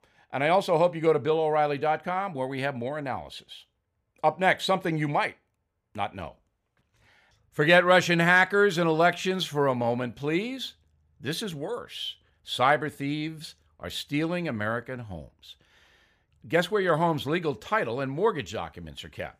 And I also hope you go to BillO'Reilly.com where we have more analysis. Up next, something you might not know. Forget Russian hackers and elections for a moment, please. This is worse. Cyber thieves are stealing American homes. Guess where your home's legal title and mortgage documents are kept?